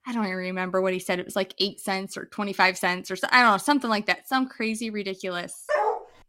don't even remember what he said. It was like eight cents or twenty-five cents or—I so, don't know—something like that. Some crazy, ridiculous